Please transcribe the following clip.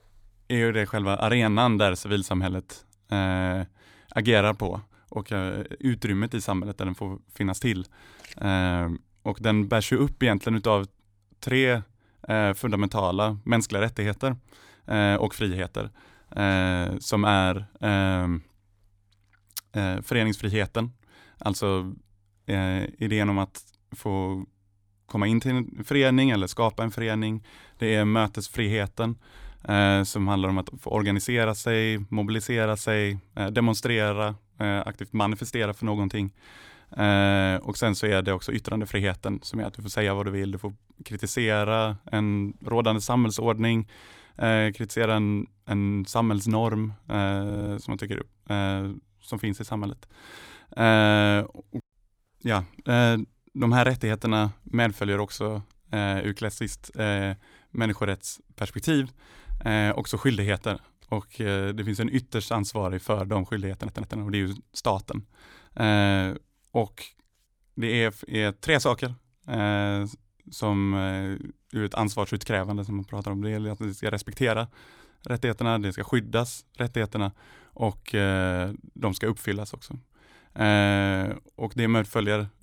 är ju det själva arenan där civilsamhället eh, agerar på och eh, utrymmet i samhället där den får finnas till. Eh, och den bärs ju upp egentligen av tre eh, fundamentala mänskliga rättigheter och friheter eh, som är eh, föreningsfriheten, alltså eh, idén om att få komma in till en förening eller skapa en förening. Det är mötesfriheten eh, som handlar om att få organisera sig, mobilisera sig, eh, demonstrera, eh, aktivt manifestera för någonting. Eh, och Sen så är det också yttrandefriheten som är att du får säga vad du vill, du får kritisera en rådande samhällsordning kritisera en, en samhällsnorm eh, som, man tycker, eh, som finns i samhället. Eh, ja, eh, de här rättigheterna medföljer också eh, ur klassiskt eh, människorättsperspektiv eh, också skyldigheter och eh, det finns en ytterst ansvarig för de skyldigheterna och det är ju staten. Eh, och det är, är tre saker. Eh, som eh, är ett ansvarsutkrävande som man pratar om. Det är att vi ska respektera rättigheterna, det ska skyddas rättigheterna och eh, de ska uppfyllas också. Eh, och det mötföljer